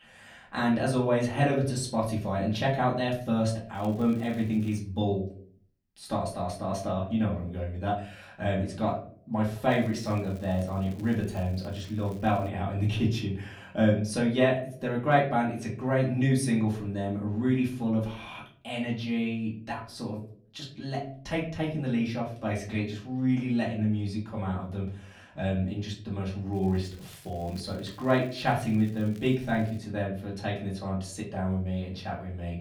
And as always, head over to Spotify and check out their first album. Everything is bull. Star, star, star, star. You know what I'm going with that. Um, it's got my favourite song of theirs on it, River Thames. I just love belting it out in the kitchen. Um, so yeah, it's, they're a great band. It's a great new single from them. Really full of energy. That sort of just let take taking the leash off, basically, and just really letting the music come out of them um, in just the most rawest form. So it was great chatting with them. Big thank you to them for taking the time to sit down with me and chat with me.